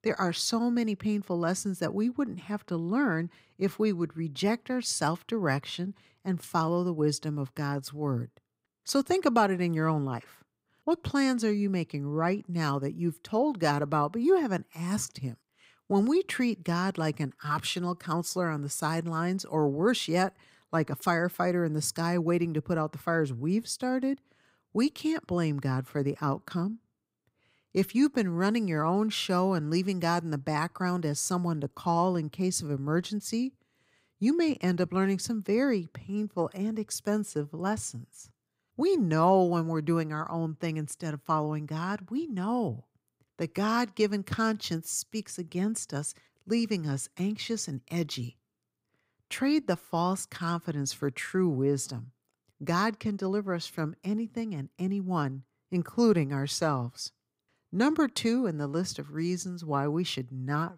There are so many painful lessons that we wouldn't have to learn if we would reject our self-direction and follow the wisdom of God's word. So, think about it in your own life. What plans are you making right now that you've told God about, but you haven't asked Him? When we treat God like an optional counselor on the sidelines, or worse yet, like a firefighter in the sky waiting to put out the fires we've started, we can't blame God for the outcome. If you've been running your own show and leaving God in the background as someone to call in case of emergency, you may end up learning some very painful and expensive lessons. We know when we're doing our own thing instead of following God. We know. The God given conscience speaks against us, leaving us anxious and edgy. Trade the false confidence for true wisdom. God can deliver us from anything and anyone, including ourselves. Number two in the list of reasons why we should not